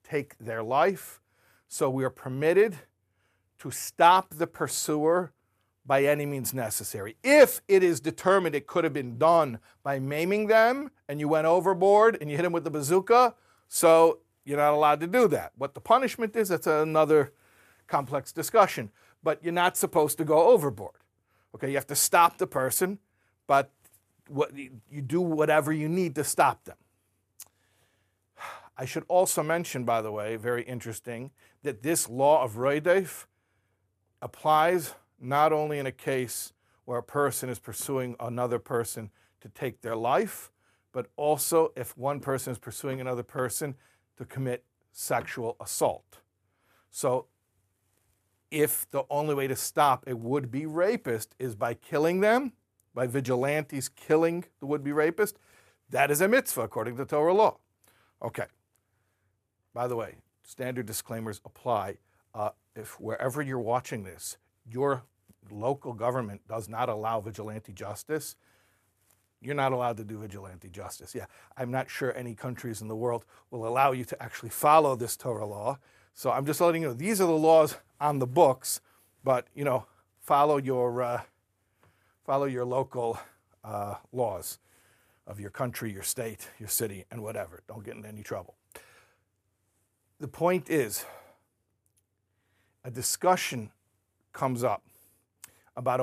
take their life, so we are permitted to stop the pursuer by any means necessary. If it is determined it could have been done by maiming them and you went overboard and you hit him with the bazooka, so you're not allowed to do that. What the punishment is, that's another complex discussion, but you're not supposed to go overboard. Okay, you have to stop the person, but what, you do whatever you need to stop them. I should also mention, by the way, very interesting, that this law of Rehdeif Applies not only in a case where a person is pursuing another person to take their life, but also if one person is pursuing another person to commit sexual assault. So, if the only way to stop a would be rapist is by killing them, by vigilantes killing the would be rapist, that is a mitzvah according to the Torah law. Okay. By the way, standard disclaimers apply. Uh, if wherever you're watching this, your local government does not allow vigilante justice, you're not allowed to do vigilante justice. Yeah, I'm not sure any countries in the world will allow you to actually follow this Torah law. So I'm just letting you know these are the laws on the books. But you know, follow your uh, follow your local uh, laws of your country, your state, your city, and whatever. Don't get in any trouble. The point is. A discussion comes up about